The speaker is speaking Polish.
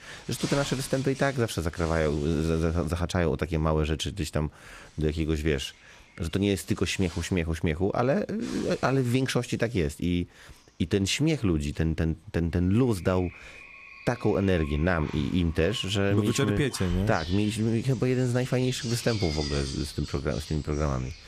tu te nasze występy i tak zawsze zakrywają, zahaczają o takie małe rzeczy, gdzieś tam do jakiegoś, wiesz, że to nie jest tylko śmiechu, śmiechu, śmiechu, ale, ale w większości tak jest. I, i ten śmiech ludzi, ten, ten, ten, ten luz dał Taką energię nam i im też, że mieliśmy, nie? Tak, mieliśmy chyba jeden z najfajniejszych występów w ogóle z, tym program, z tymi programami.